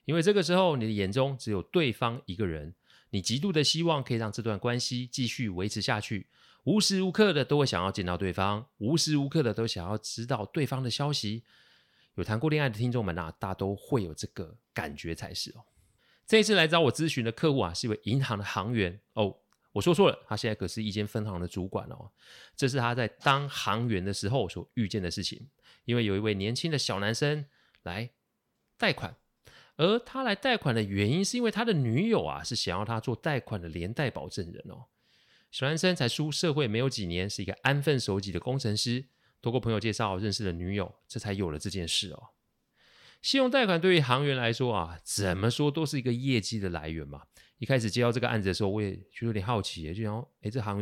因为这个时候你的眼中只有对方一个人，你极度的希望可以让这段关系继续维持下去，无时无刻的都会想要见到对方，无时无刻的都想要知道对方的消息。有谈过恋爱的听众们啊，大家都会有这个感觉才是哦。这一次来找我咨询的客户啊，是一位银行的行员哦。Oh, 我说错了，他现在可是一间分行的主管哦。这是他在当行员的时候所遇见的事情，因为有一位年轻的小男生来贷款，而他来贷款的原因是因为他的女友啊是想要他做贷款的连带保证人哦。小男生才出社会没有几年，是一个安分守己的工程师，通过朋友介绍认识了女友，这才有了这件事哦。信用贷款对于行员来说啊，怎么说都是一个业绩的来源嘛。一开始接到这个案子的时候，我也觉得有点好奇、欸，就想說：哎、欸，这行